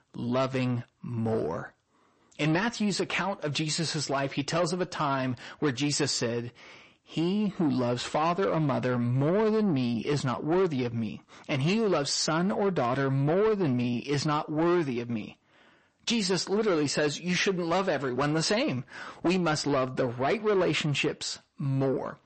loving more in Matthew's account of Jesus' life, he tells of a time where Jesus said, He who loves father or mother more than me is not worthy of me. And he who loves son or daughter more than me is not worthy of me. Jesus literally says, You shouldn't love everyone the same. We must love the right relationships more.